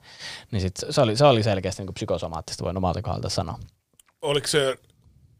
niin sit se, oli, se, oli, selkeästi niinku psykosomaattista, voin omalta kohdalta sanoa. Oliko se,